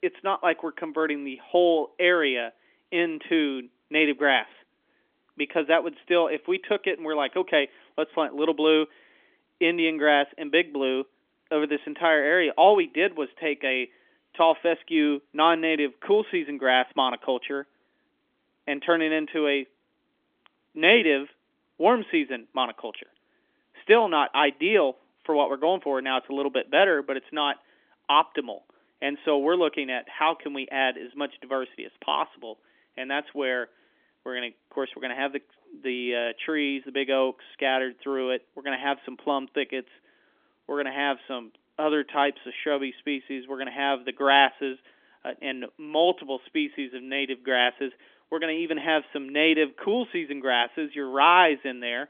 it's not like we're converting the whole area into native grass because that would still, if we took it and we're like, okay, let's plant little blue. Indian grass and big blue over this entire area. All we did was take a tall fescue, non native, cool season grass monoculture and turn it into a native, warm season monoculture. Still not ideal for what we're going for. Now it's a little bit better, but it's not optimal. And so we're looking at how can we add as much diversity as possible? And that's where. We're gonna, of course, we're gonna have the the uh, trees, the big oaks, scattered through it. We're gonna have some plum thickets. We're gonna have some other types of shrubby species. We're gonna have the grasses uh, and multiple species of native grasses. We're gonna even have some native cool season grasses. Your rye's in there,